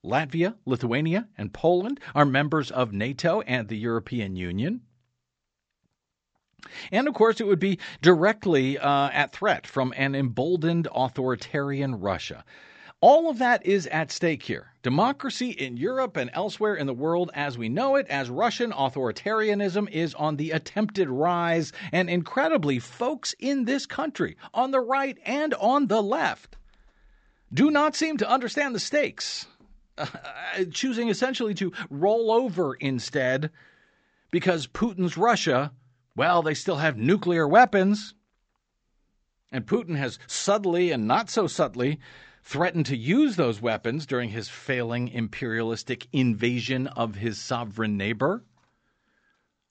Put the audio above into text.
Latvia, Lithuania, and Poland, are members of NATO and the European Union. And of course, it would be directly uh, at threat from an emboldened authoritarian Russia. All of that is at stake here. Democracy in Europe and elsewhere in the world as we know it, as Russian authoritarianism is on the attempted rise, and incredibly, folks in this country, on the right and on the left, do not seem to understand the stakes, uh, choosing essentially to roll over instead because Putin's Russia, well, they still have nuclear weapons. And Putin has subtly and not so subtly threatened to use those weapons during his failing imperialistic invasion of his sovereign neighbor.